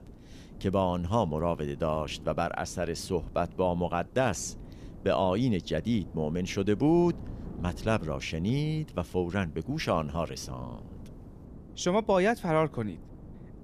که با آنها مراوده داشت و بر اثر صحبت با مقدس به آین جدید مؤمن شده بود مطلب را شنید و فوراً به گوش آنها رساند شما باید فرار کنید